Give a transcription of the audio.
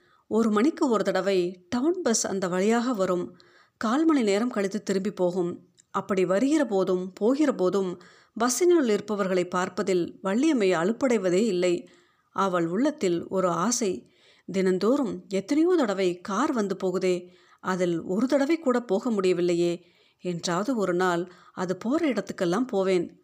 ஒரு மணிக்கு ஒரு தடவை டவுன் பஸ் அந்த வழியாக வரும் கால் மணி நேரம் கழித்து திரும்பி போகும் அப்படி வருகிற போதும் போகிறபோதும் பஸ்ஸினுள் இருப்பவர்களை பார்ப்பதில் வள்ளியம்மை அலுப்படைவதே இல்லை அவள் உள்ளத்தில் ஒரு ஆசை தினந்தோறும் எத்தனையோ தடவை கார் வந்து போகுதே அதில் ஒரு தடவை கூட போக முடியவில்லையே என்றாவது ஒரு நாள் அது போற இடத்துக்கெல்லாம் போவேன்